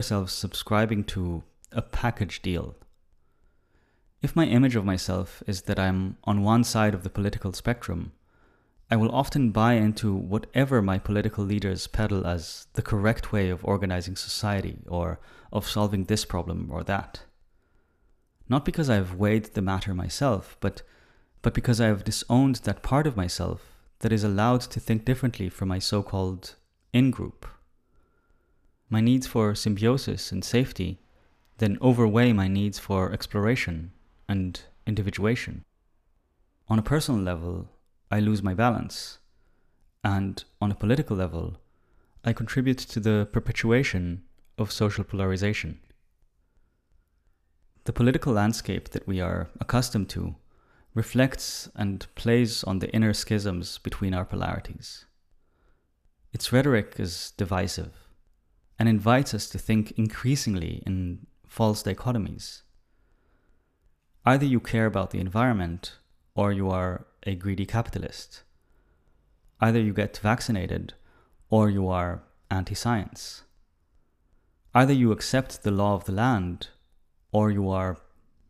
subscribing to a package deal. If my image of myself is that I'm on one side of the political spectrum, I will often buy into whatever my political leaders peddle as the correct way of organizing society or of solving this problem or that. Not because I have weighed the matter myself, but, but because I have disowned that part of myself that is allowed to think differently from my so called in group. My needs for symbiosis and safety then overweigh my needs for exploration and individuation. On a personal level, I lose my balance, and on a political level, I contribute to the perpetuation of social polarization. The political landscape that we are accustomed to reflects and plays on the inner schisms between our polarities. Its rhetoric is divisive. And invites us to think increasingly in false dichotomies. Either you care about the environment, or you are a greedy capitalist. Either you get vaccinated, or you are anti science. Either you accept the law of the land, or you are